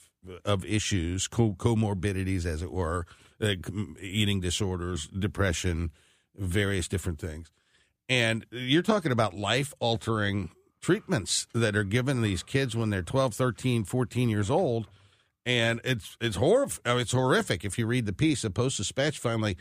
of issues, co- comorbidities, as it were, like eating disorders, depression, various different things. And you're talking about life altering treatments that are given these kids when they're 12, 13, 14 years old. And it's, it's horrible. Mean, it's horrific. If you read the piece, the post-dispatch finally